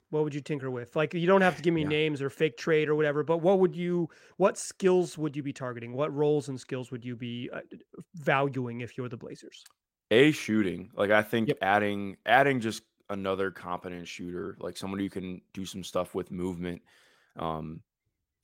What would you tinker with? Like you don't have to give me yeah. names or fake trade or whatever, but what would you? What skills would you be targeting? What roles and skills would you be valuing if you're the Blazers? A shooting, like I think yep. adding adding just another competent shooter, like somebody who can do some stuff with movement. Um,